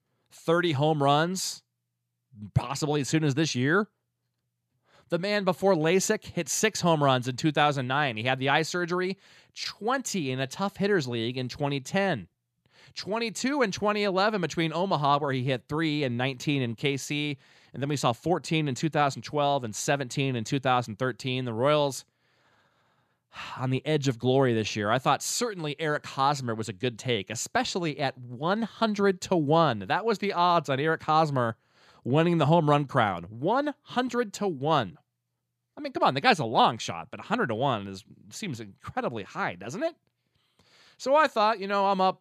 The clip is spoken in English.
30 home runs, possibly as soon as this year. The man before Lasik hit six home runs in 2009. He had the eye surgery, 20 in a tough hitters league in 2010, 22 in 2011 between Omaha, where he hit three and 19 in KC. And then we saw 14 in 2012 and 17 in 2013. The Royals. On the edge of glory this year, I thought certainly Eric Hosmer was a good take, especially at 100 to 1. That was the odds on Eric Hosmer winning the home run crown. 100 to 1. I mean, come on, the guy's a long shot, but 100 to 1 is, seems incredibly high, doesn't it? So I thought, you know, I'm up